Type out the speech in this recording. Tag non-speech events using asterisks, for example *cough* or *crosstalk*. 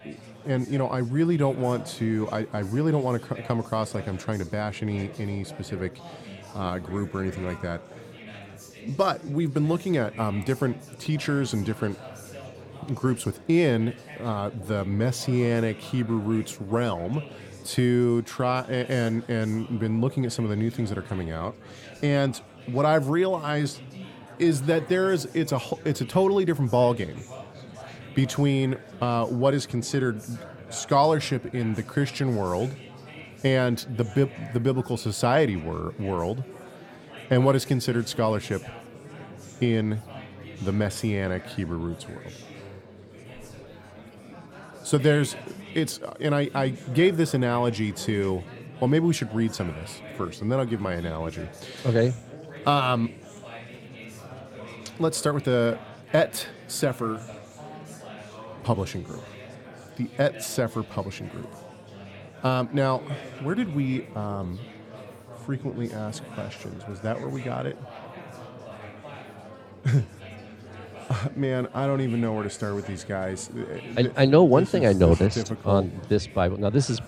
and you know, I really don't want to, I, I really don't want to c- come across like I'm trying to bash any any specific uh, group or anything like that. But we've been looking at um, different teachers and different. Groups within uh, the Messianic Hebrew Roots realm to try and, and been looking at some of the new things that are coming out, and what I've realized is that there is it's a it's a totally different ball game between uh, what is considered scholarship in the Christian world and the bi- the Biblical Society wor- world, and what is considered scholarship in the Messianic Hebrew Roots world. So there's it's and I, I gave this analogy to well maybe we should read some of this first and then I'll give my analogy. Okay. Um, let's start with the Et Sefer publishing group. The Et Sefer publishing group. Um, now where did we um frequently ask questions? Was that where we got it? *laughs* Uh, man, I don't even know where to start with these guys. I, I know one this thing is, I noticed this on this Bible. Now, this is